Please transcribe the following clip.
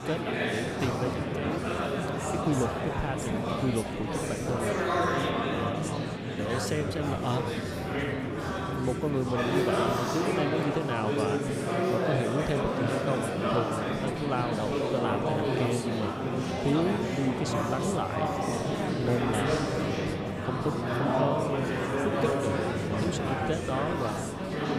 kết lại để tìm ra những cái cái quy luật cái pattern cái quy luật của chính bản thân mình à, để xem xem là à, một con người mình như vậy thì trước đến nay nó như thế nào và và có hiểu thêm được chuyện hay không thường là chúng ta cứ lao đầu chúng ta làm này làm kia nhưng mà thiếu đi cái sự lắng lại nên là không có không có đúc kết được thiếu sự đúc kết đó và